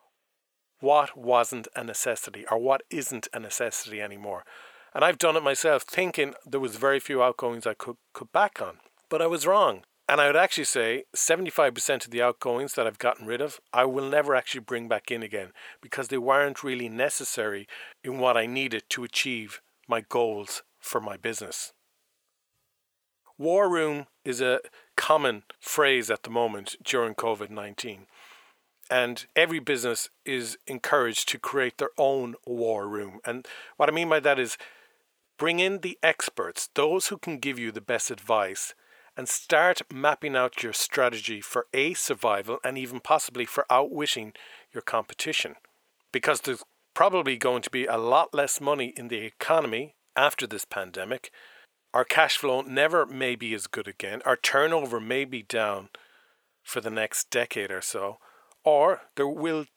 what wasn't a necessity or what isn't a necessity anymore and i've done it myself thinking there was very few outgoings i could, could back on but i was wrong. And I would actually say 75% of the outgoings that I've gotten rid of, I will never actually bring back in again because they weren't really necessary in what I needed to achieve my goals for my business. War room is a common phrase at the moment during COVID 19. And every business is encouraged to create their own war room. And what I mean by that is bring in the experts, those who can give you the best advice. And start mapping out your strategy for a survival and even possibly for outwitting your competition. Because there's probably going to be a lot less money in the economy after this pandemic. Our cash flow never may be as good again. Our turnover may be down for the next decade or so. Or there will